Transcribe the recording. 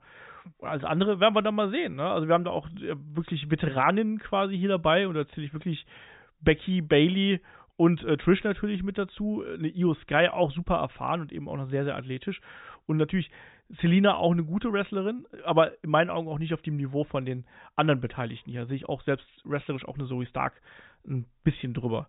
Ne? Als andere werden wir dann mal sehen. Ne? Also, wir haben da auch äh, wirklich Veteranen quasi hier dabei und da zähle ich wirklich Becky, Bailey und äh, Trish natürlich mit dazu. Eine äh, Io Sky auch super erfahren und eben auch noch sehr, sehr athletisch. Und natürlich Selina auch eine gute Wrestlerin, aber in meinen Augen auch nicht auf dem Niveau von den anderen Beteiligten hier. sehe ich auch selbst wrestlerisch auch eine Zoe Stark ein bisschen drüber.